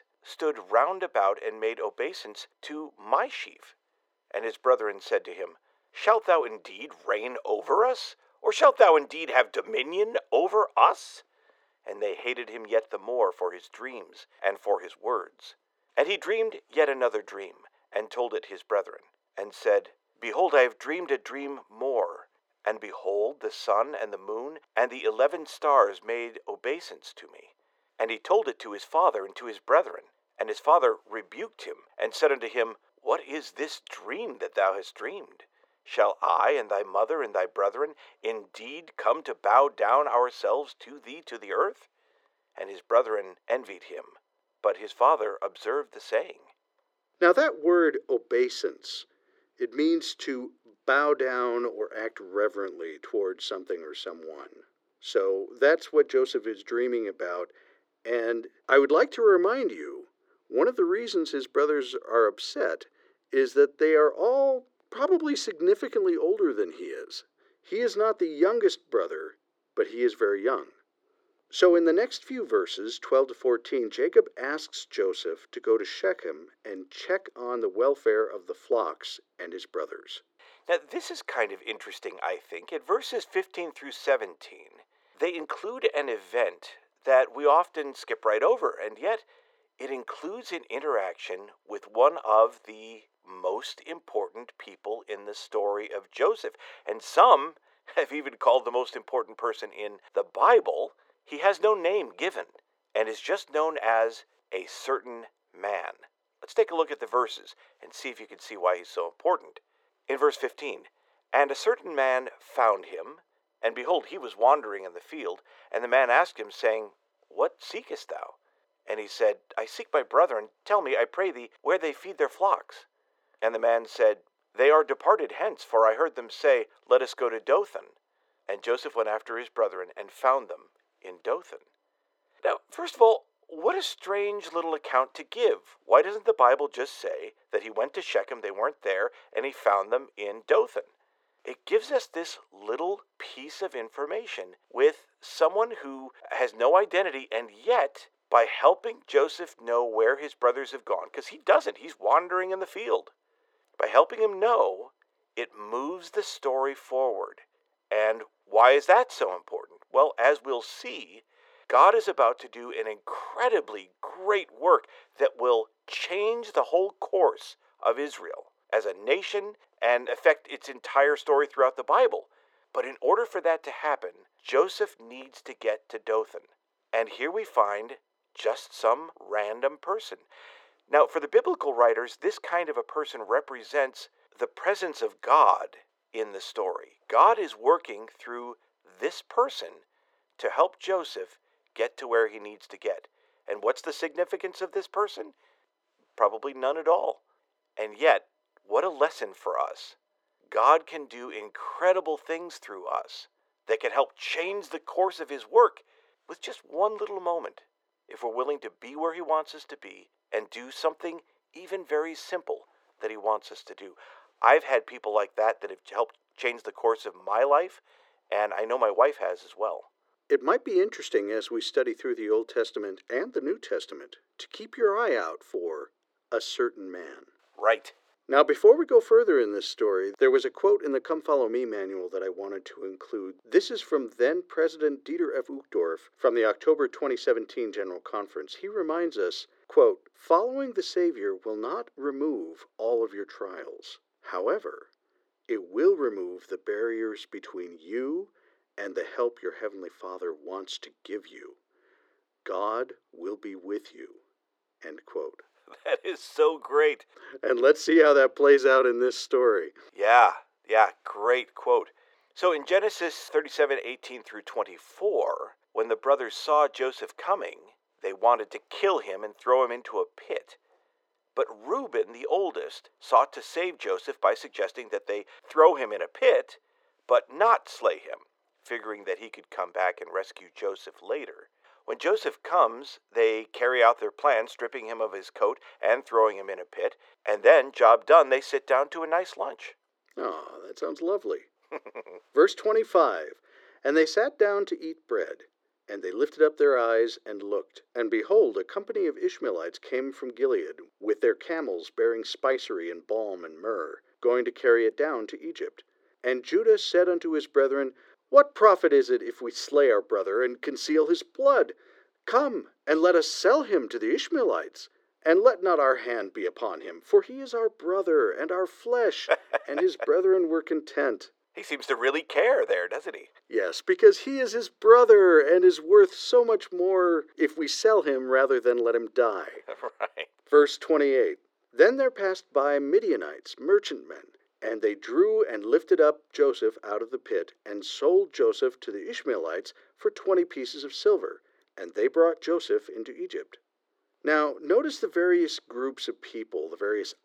stood round about and made obeisance to my sheaf. And his brethren said to him, Shalt thou indeed reign over us, or shalt thou indeed have dominion over us? And they hated him yet the more for his dreams and for his words. And he dreamed yet another dream, and told it his brethren, and said, Behold, I have dreamed a dream more, and behold, the sun and the moon and the eleven stars made obeisance to me and he told it to his father and to his brethren and his father rebuked him and said unto him what is this dream that thou hast dreamed shall i and thy mother and thy brethren indeed come to bow down ourselves to thee to the earth and his brethren envied him but his father observed the saying. now that word obeisance it means to bow down or act reverently towards something or someone so that's what joseph is dreaming about. And I would like to remind you, one of the reasons his brothers are upset is that they are all probably significantly older than he is. He is not the youngest brother, but he is very young. So, in the next few verses, 12 to 14, Jacob asks Joseph to go to Shechem and check on the welfare of the flocks and his brothers. Now, this is kind of interesting, I think. In verses 15 through 17, they include an event. That we often skip right over, and yet it includes an interaction with one of the most important people in the story of Joseph. And some have even called the most important person in the Bible. He has no name given and is just known as a certain man. Let's take a look at the verses and see if you can see why he's so important. In verse 15, and a certain man found him. And behold, he was wandering in the field. And the man asked him, saying, What seekest thou? And he said, I seek my brethren. Tell me, I pray thee, where they feed their flocks. And the man said, They are departed hence, for I heard them say, Let us go to Dothan. And Joseph went after his brethren, and found them in Dothan. Now, first of all, what a strange little account to give. Why doesn't the Bible just say that he went to Shechem, they weren't there, and he found them in Dothan? It gives us this little piece of information with someone who has no identity, and yet by helping Joseph know where his brothers have gone, because he doesn't, he's wandering in the field. By helping him know, it moves the story forward. And why is that so important? Well, as we'll see, God is about to do an incredibly great work that will change the whole course of Israel. As a nation and affect its entire story throughout the Bible. But in order for that to happen, Joseph needs to get to Dothan. And here we find just some random person. Now, for the biblical writers, this kind of a person represents the presence of God in the story. God is working through this person to help Joseph get to where he needs to get. And what's the significance of this person? Probably none at all. And yet, what a lesson for us. God can do incredible things through us that can help change the course of His work with just one little moment if we're willing to be where He wants us to be and do something even very simple that He wants us to do. I've had people like that that have helped change the course of my life, and I know my wife has as well. It might be interesting as we study through the Old Testament and the New Testament to keep your eye out for a certain man. Right now before we go further in this story there was a quote in the come follow me manual that i wanted to include this is from then president dieter f ukdorf from the october 2017 general conference he reminds us quote, following the savior will not remove all of your trials however it will remove the barriers between you and the help your heavenly father wants to give you god will be with you end quote that is so great. And let's see how that plays out in this story. Yeah. Yeah, great quote. So in Genesis 37:18 through 24, when the brothers saw Joseph coming, they wanted to kill him and throw him into a pit. But Reuben, the oldest, sought to save Joseph by suggesting that they throw him in a pit, but not slay him, figuring that he could come back and rescue Joseph later when joseph comes they carry out their plan stripping him of his coat and throwing him in a pit and then job done they sit down to a nice lunch. ah oh, that sounds lovely verse twenty five and they sat down to eat bread and they lifted up their eyes and looked and behold a company of ishmaelites came from gilead with their camels bearing spicery and balm and myrrh going to carry it down to egypt and judah said unto his brethren. What profit is it if we slay our brother and conceal his blood? Come and let us sell him to the Ishmaelites, and let not our hand be upon him, for he is our brother and our flesh, and his brethren were content. He seems to really care there, doesn't he? Yes, because he is his brother and is worth so much more if we sell him rather than let him die. right. Verse 28 Then there passed by Midianites, merchantmen. And they drew and lifted up Joseph out of the pit and sold Joseph to the Ishmaelites for 20 pieces of silver. And they brought Joseph into Egypt. Now, notice the various groups of people, the various